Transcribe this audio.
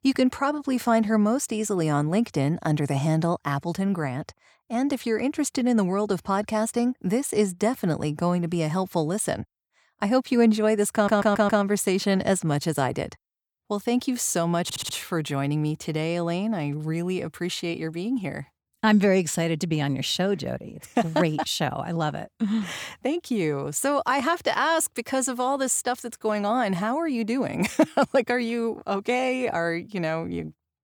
You can probably find her most easily on LinkedIn under the handle Appleton Grant, and if you're interested in the world of podcasting, this is definitely going to be a helpful listen. I hope you enjoy this conversation as much as I did. Well, thank you so much for joining me today, Elaine. I really appreciate your being here. I'm very excited to be on your show, Jody. It's a great show. I love it. thank you. So I have to ask because of all this stuff that's going on, how are you doing? like are you okay are you know you